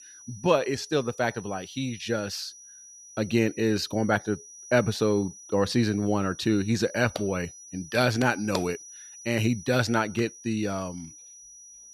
But it's still the fact of like he just again is going back to episode or season one or two. He's an f boy and does not know it, and he does not get the um